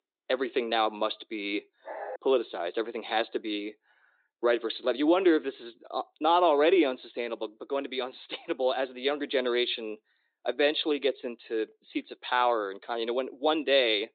everything now must be politicized everything has to be right versus left you wonder if this is not already unsustainable but going to be unsustainable as the younger generation eventually gets into seats of power and kind you know when one day